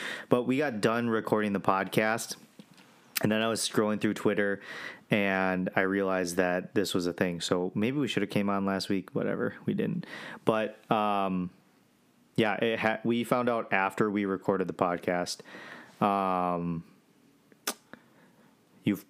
But we got done recording the podcast, and then I was scrolling through Twitter and i realized that this was a thing so maybe we should have came on last week whatever we didn't but um yeah it ha- we found out after we recorded the podcast um, you've